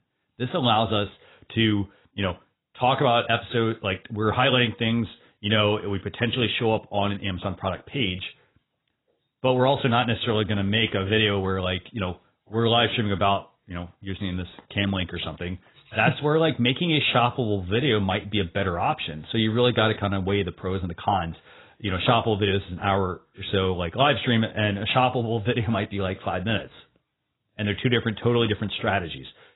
This allows us to, you know, talk about episode like we're highlighting things, you know, it would potentially show up on an Amazon product page. But we're also not necessarily going to make a video where, like, you know, we're live streaming about, you know, using this cam link or something. That's where, like, making a shoppable video might be a better option. So you really got to kind of weigh the pros and the cons. You know, shoppable videos is an hour or so like live stream, and a shoppable video might be like five minutes. And they're two different, totally different strategies.